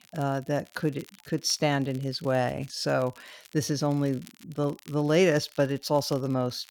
that could could stand in his way. So this is only the, the latest, but it's also the most